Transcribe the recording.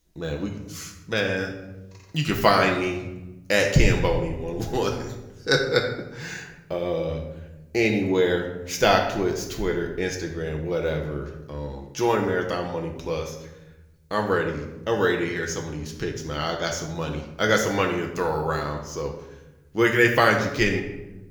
man. We, man, you can find me at Camboni 11 Uh, anywhere, stock Twitter, Instagram, whatever. Um, uh, join Marathon Money Plus. I'm ready. I'm ready to hear some of these picks, man. I got some money. I got some money to throw around. So, where can they find you, Kenny?